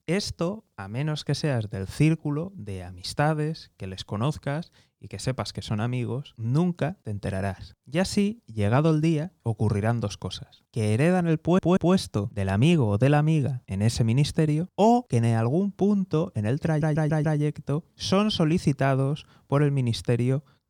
Esto, a menos que seas del círculo de amistades, que les conozcas y que sepas que son amigos, nunca te enterarás. Y así, llegado el día, ocurrirán dos cosas. Que heredan el puesto del amigo o de la amiga en ese ministerio, o que en algún punto en el trayecto, son solicitados por el ministerio